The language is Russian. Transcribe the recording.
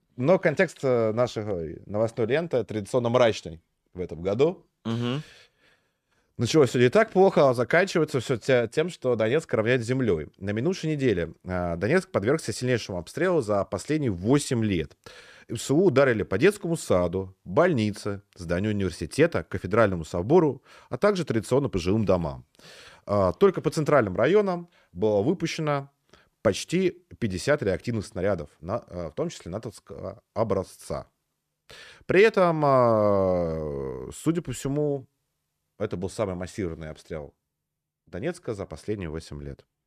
Но контекст нашей новостной ленты традиционно мрачный в этом году. Угу. Началось все не так плохо, а заканчивается все тем, что Донецк равняет землей. На минувшей неделе Донецк подвергся сильнейшему обстрелу за последние 8 лет. И в СУ ударили по детскому саду, больнице, зданию университета, кафедральному собору, а также традиционно пожилым домам. Только по центральным районам было выпущено почти 50 реактивных снарядов, в том числе натовского образца. При этом, судя по всему, это был самый массированный обстрел Донецка за последние 8 лет.